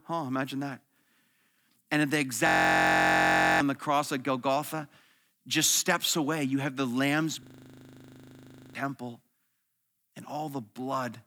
Huh, imagine that. And at the exact on the cross at Golgotha, just steps away. You have the lambs being temple and all the blood